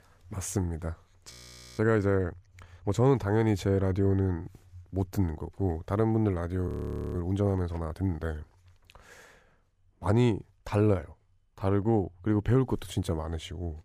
맞습니다. 제가 이제, 뭐 저는 당연히 제 라디오는 못 듣는 거고, 다른 분들 라디오를 운전하면서나 듣는데, 많이 달라요. 다르고, 그리고 배울 것도 진짜 많으시고,